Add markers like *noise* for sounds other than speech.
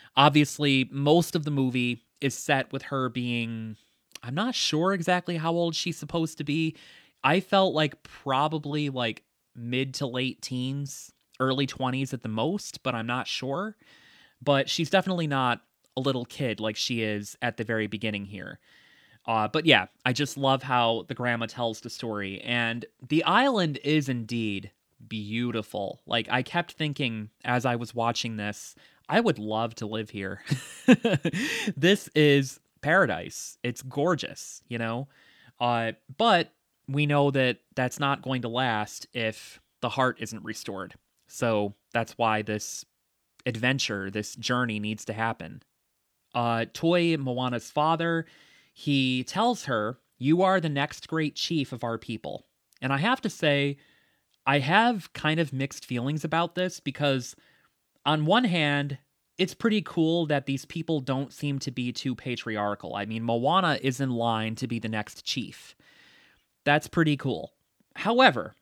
obviously most of the movie is set with her being I'm not sure exactly how old she's supposed to be. I felt like probably like mid to late teens, early twenties at the most, but I'm not sure. But she's definitely not a little kid like she is at the very beginning here. Uh, but yeah, I just love how the grandma tells the story, and the island is indeed beautiful. Like I kept thinking as I was watching this, I would love to live here. *laughs* this is paradise. It's gorgeous, you know? Uh but we know that that's not going to last if the heart isn't restored. So that's why this adventure, this journey needs to happen. Uh Toy Moana's father, he tells her, "You are the next great chief of our people." And I have to say, I have kind of mixed feelings about this because on one hand, it's pretty cool that these people don't seem to be too patriarchal. I mean, Moana is in line to be the next chief. That's pretty cool. However,